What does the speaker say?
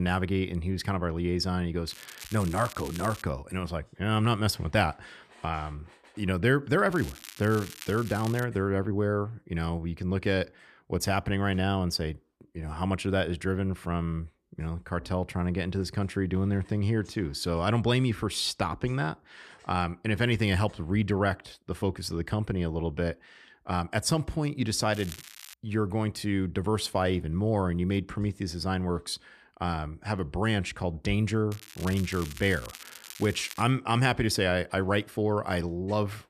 navigate, and he was kind of our liaison. And he goes, no narco, narco, and it was like, no, I'm not messing with that. Um, you know they're they're everywhere. They're they're down there. They're everywhere. You know you can look at what's happening right now and say, you know, how much of that is driven from you know cartel trying to get into this country, doing their thing here too. So I don't blame you for stopping that. Um, and if anything, it helps redirect the focus of the company a little bit. Um, at some point, you decided you're going to diversify even more, and you made Prometheus Design Works um, have a branch called Danger Ranger Bear which i'm I'm happy to say I, I write for i love